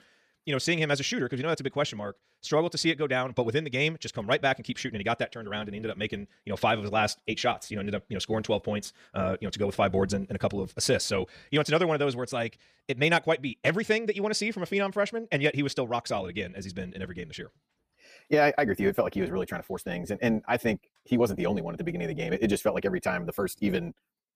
you know, seeing him as a shooter because you know that's a big question mark. Struggled to see it go down, but within the game, just come right back and keep shooting. And he got that turned around and he ended up making you know five of his last eight shots. You know, ended up you know scoring twelve points, uh, you know, to go with five boards and, and a couple of assists. So you know, it's another one of those where it's like. It may not quite be everything that you want to see from a Phenom freshman, and yet he was still rock solid again, as he's been in every game this year. Yeah, I, I agree with you. It felt like he was really trying to force things. And and I think he wasn't the only one at the beginning of the game. It, it just felt like every time the first even